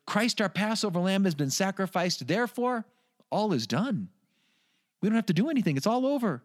Christ our Passover lamb has been sacrificed, therefore all is done? We don't have to do anything. It's all over.